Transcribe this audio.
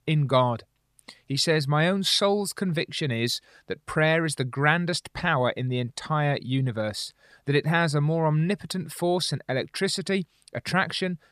in god he says, My own soul's conviction is that prayer is the grandest power in the entire universe, that it has a more omnipotent force than electricity, attraction,